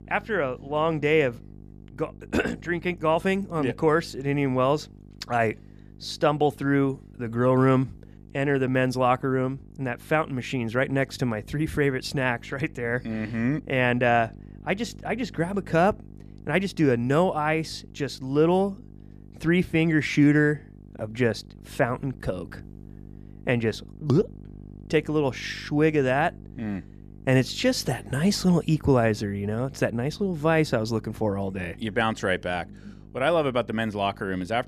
After a long day of go- drinking, golfing on yeah. the course at Indian Wells, I stumble through the grill room. Enter the men's locker room, and that fountain machine's right next to my three favorite snacks right there. Mm-hmm. And uh, I just, I just grab a cup, and I just do a no ice, just little three finger shooter of just fountain coke, and just bloop, take a little swig of that, mm. and it's just that nice little equalizer, you know? It's that nice little vice I was looking for all day. You bounce right back. What I love about the men's locker room is